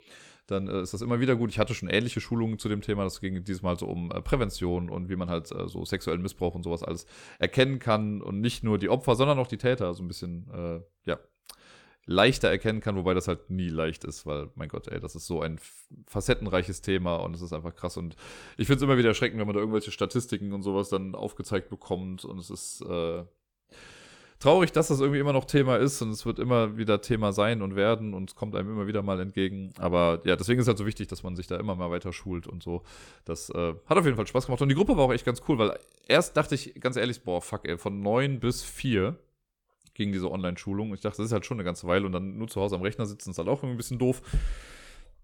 dann äh, ist das immer wieder gut. Ich hatte schon ähnliche Schulungen zu dem Thema. Das ging diesmal so um äh, Prävention und wie man halt äh, so sexuellen Missbrauch und sowas alles erkennen kann und nicht nur die Opfer, sondern auch die Täter so also ein bisschen äh, ja, leichter erkennen kann, wobei das halt nie leicht ist, weil, mein Gott, ey, das ist so ein facettenreiches Thema und es ist einfach krass. Und ich finde es immer wieder erschreckend, wenn man da irgendwelche Statistiken und sowas dann aufgezeigt bekommt und es ist. Äh Traurig, dass das irgendwie immer noch Thema ist und es wird immer wieder Thema sein und werden und es kommt einem immer wieder mal entgegen, aber ja, deswegen ist es halt so wichtig, dass man sich da immer mal weiter schult und so, das äh, hat auf jeden Fall Spaß gemacht und die Gruppe war auch echt ganz cool, weil erst dachte ich ganz ehrlich, boah, fuck ey, von neun bis vier ging diese Online-Schulung und ich dachte, das ist halt schon eine ganze Weile und dann nur zu Hause am Rechner sitzen, ist halt auch irgendwie ein bisschen doof